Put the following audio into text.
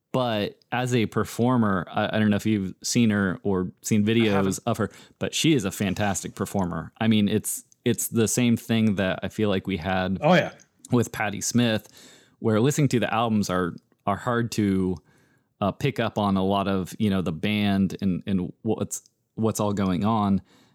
But as a performer, I, I don't know if you've seen her or seen videos of her, but she is a fantastic performer. I mean, it's it's the same thing that I feel like we had Oh yeah. with Patti Smith where listening to the albums are are hard to uh, pick up on a lot of you know the band and and what's what's all going on,